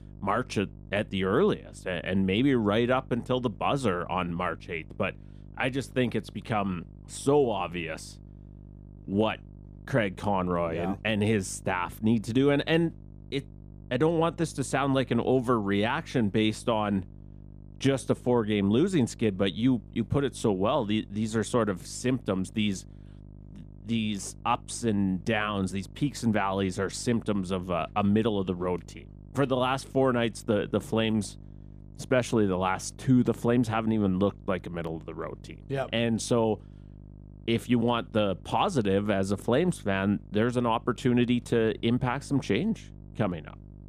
March at the earliest and maybe right up until the buzzer on March 8th, but I just think it's become so obvious what Craig Conroy yeah. and, and his staff need to do and, and I don't want this to sound like an overreaction based on just a four-game losing skid, but you you put it so well the, these are sort of symptoms these these ups and downs, these peaks and valleys are symptoms of a, a middle of the road team For the last four nights, the the flames, especially the last two, the flames haven't even looked like a middle of the road team. Yep. and so if you want the positive as a flames fan, there's an opportunity to impact some change coming up.